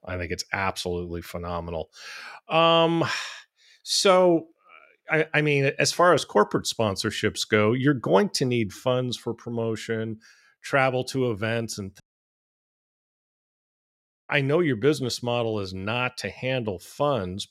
i think it's absolutely phenomenal um so I, I mean, as far as corporate sponsorships go, you're going to need funds for promotion, travel to events, and things I know your business model is not to handle funds,